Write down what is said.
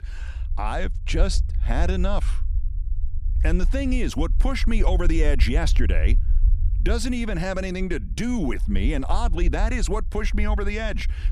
I've just had enough. And the thing is, what pushed me over the edge yesterday doesn't even have anything to do with me. And oddly, that is what pushed me over the edge